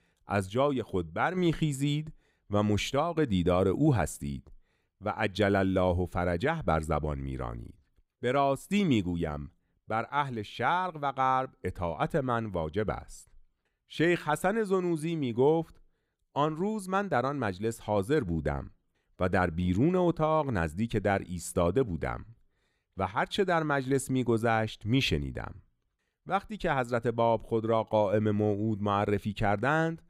از جای خود برمیخیزید و مشتاق دیدار او هستید و عجل الله و فرجه بر زبان میرانید. به راستی میگویم بر اهل شرق و غرب اطاعت من واجب است شیخ حسن زنوزی میگفت آن روز من در آن مجلس حاضر بودم و در بیرون اتاق نزدیک در ایستاده بودم و هرچه در مجلس میگذشت میشنیدم وقتی که حضرت باب خود را قائم موعود معرفی کردند